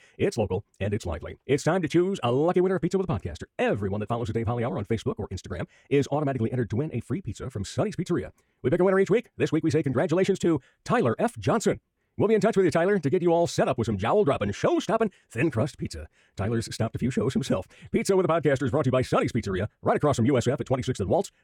it's local and it's lively. It's time to choose a lucky winner of Pizza with a Podcaster. Everyone that follows the Dave Holly Hour on Facebook or Instagram is automatically entered to win a free pizza from Sunny's Pizzeria. We pick a winner each week. This week we say congratulations to. Tyler F. Johnson. We'll be in touch with you, Tyler, to get you all set up with some jowl-dropping, show-stopping, thin crust pizza. Tyler's stopped a few shows himself. Pizza with the Podcasters brought to you by Sunny's Pizzeria, right across from USF at 26th and Waltz,